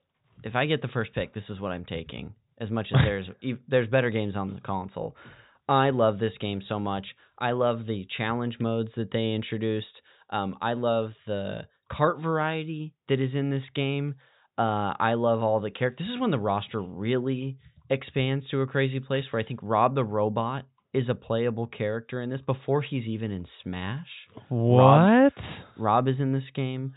if i get the first pick this is what i'm taking as much as there's there's better games on the console i love this game so much i love the challenge modes that they introduced um, i love the cart variety that is in this game uh, i love all the characters this is when the roster really expands to a crazy place where i think rob the robot is a playable character in this before he's even in Smash. What? Rob, Rob is in this game.